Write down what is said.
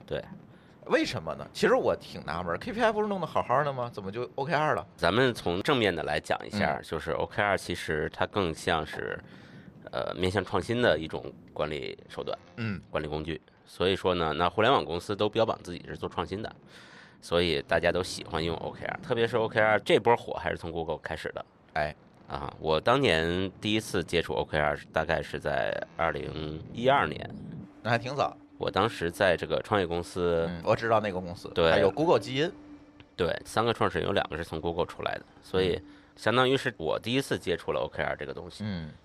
对。为什么呢？其实我挺纳闷，KPI 不是弄的好好的吗？怎么就 OKR 了？咱们从正面的来讲一下，嗯、就是 OKR 其实它更像是，呃，面向创新的一种。管理手段，嗯，管理工具，所以说呢，那互联网公司都标榜自己是做创新的，所以大家都喜欢用 OKR，特别是 OKR 这波火还是从 Google 开始的。哎，啊，我当年第一次接触 OKR 大概是在二零一二年，那还挺早。我当时在这个创业公司、嗯，我知道那个公司，对，有 Google 基因。对，三个创始人有两个是从 Google 出来的，所以相当于是我第一次接触了 OKR 这个东西，嗯